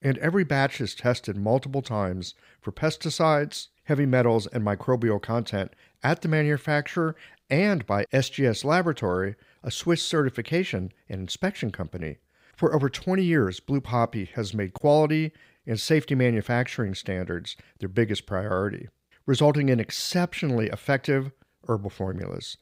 and every batch is tested multiple times for pesticides, heavy metals, and microbial content at the manufacturer and by SGS Laboratory, a Swiss certification and inspection company. For over 20 years, Blue Poppy has made quality and safety manufacturing standards their biggest priority, resulting in exceptionally effective. Herbal formulas.